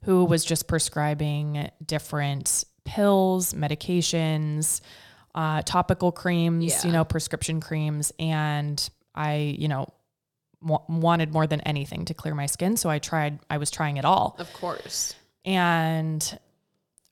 who was just prescribing different pills, medications, uh, topical creams, yeah. you know, prescription creams. And I, you know, Wanted more than anything to clear my skin. So I tried, I was trying it all. Of course. And